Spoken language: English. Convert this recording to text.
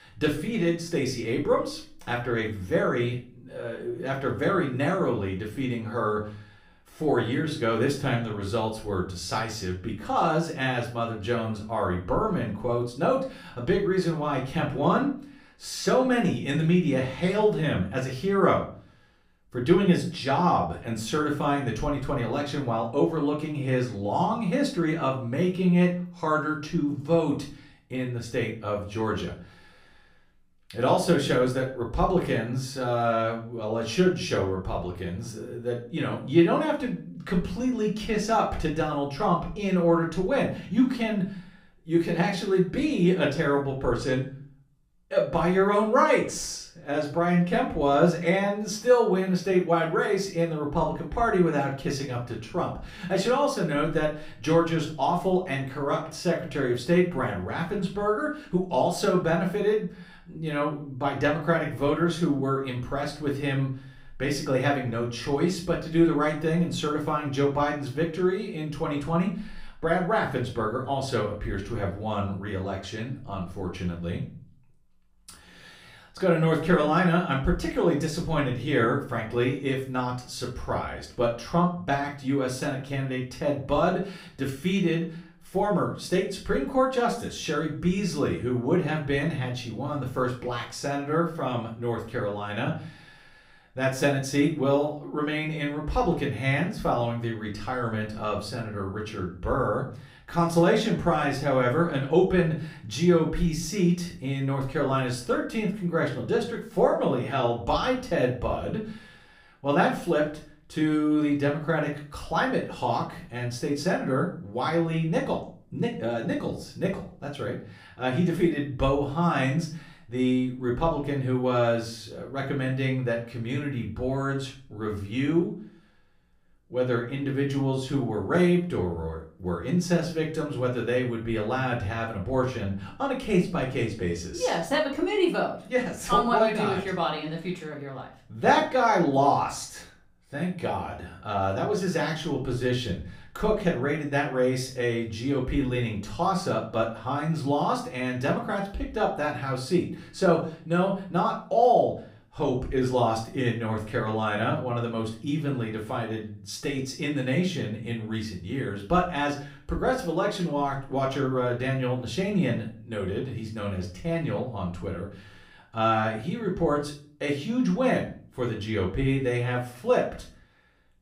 defeated Stacey Abrams. After a very, uh, after very narrowly defeating her four years ago, this time the results were decisive. Because, as Mother Jones Ari Berman quotes, "Note a big reason why Kemp won." So many in the media hailed him as a hero for doing his job and certifying the 2020 election while overlooking his long history of making it harder to vote in the state of Georgia it also shows that republicans uh, well it should show republicans that you know you don't have to completely kiss up to donald trump in order to win you can you can actually be a terrible person by your own rights, as Brian Kemp was, and still win a statewide race in the Republican Party without kissing up to Trump. I should also note that Georgia's awful and corrupt secretary of state, Brad Raffensperger, who also benefited, you know, by Democratic voters who were impressed with him basically having no choice but to do the right thing and certifying Joe Biden's victory in 2020. Brad Raffensperger also appears to have won reelection, unfortunately. Let's go to North Carolina. I'm particularly disappointed here, frankly, if not surprised. But Trump backed U.S. Senate candidate Ted Budd defeated former state Supreme Court Justice Sherry Beasley, who would have been, had she won, the first black senator from North Carolina. That Senate seat will remain in Republican hands following the retirement of Senator Richard Burr. Consolation Prize, however, an open GOP seat in North Carolina's 13th congressional district, formerly held by Ted Budd. Well, that flipped to the Democratic climate hawk and state senator Wiley Nickel. Nick uh, Nichols, nickel. That's right. Uh, he defeated Bo Hines, the Republican who was uh, recommending that community boards review whether individuals who were raped or were incest victims, whether they would be allowed to have an abortion on a case by case basis. Yes. Have a committee vote. Yes. So on what you do not? with your body in the future of your life. That guy lost. Thank God. Uh, that was his actual position. Cook had rated that race a GOP leaning toss up, but Hines lost and Democrats picked up that House seat. So, no, not all hope is lost in North Carolina, one of the most evenly divided states in the nation in recent years. But as progressive election watch- watcher uh, Daniel Nishanian noted, he's known as Taniel on Twitter, uh, he reports a huge win. For the GOP, they have flipped